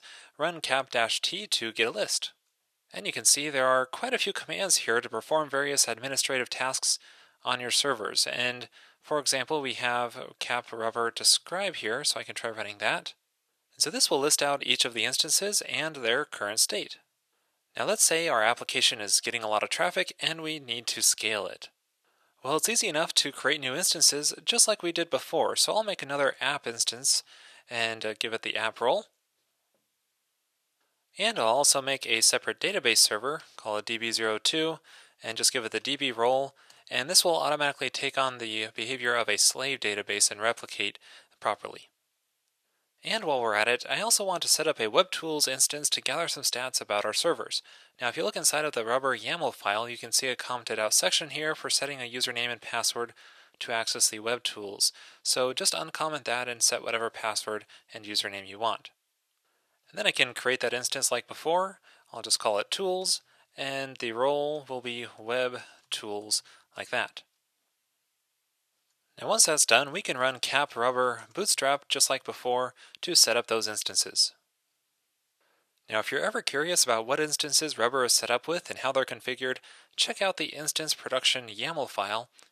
Run cap t to get a list. And you can see there are quite a few commands here to perform various administrative tasks on your servers. And for example, we have cap rubber describe here, so I can try running that. So, this will list out each of the instances and their current state. Now, let's say our application is getting a lot of traffic and we need to scale it. Well, it's easy enough to create new instances just like we did before. So, I'll make another app instance and give it the app role. And I'll also make a separate database server, call it DB02, and just give it the DB role. And this will automatically take on the behavior of a slave database and replicate properly. And while we're at it, I also want to set up a web tools instance to gather some stats about our servers. Now, if you look inside of the rubber YAML file, you can see a commented out section here for setting a username and password to access the web tools. So, just uncomment that and set whatever password and username you want. And then I can create that instance like before. I'll just call it tools and the role will be web tools like that and once that's done we can run cap rubber bootstrap just like before to set up those instances now if you're ever curious about what instances rubber is set up with and how they're configured check out the instance production yaml file